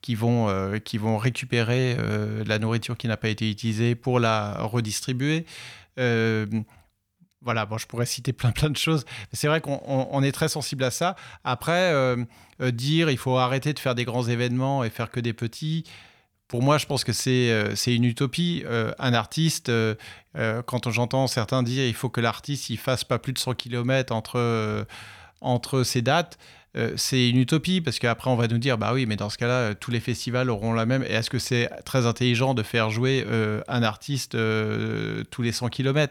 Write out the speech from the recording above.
qui vont, euh, qui vont récupérer euh, la nourriture qui n'a pas été utilisée pour la redistribuer. Euh, voilà, bon, je pourrais citer plein, plein de choses. Mais c'est vrai qu'on on est très sensible à ça. Après, euh, dire il faut arrêter de faire des grands événements et faire que des petits. Pour moi, je pense que c'est, c'est une utopie. Un artiste, quand j'entends certains dire qu'il faut que l'artiste ne fasse pas plus de 100 km entre ces entre dates, c'est une utopie parce qu'après, on va nous dire bah oui, mais dans ce cas-là, tous les festivals auront la même. Et Est-ce que c'est très intelligent de faire jouer un artiste tous les 100 km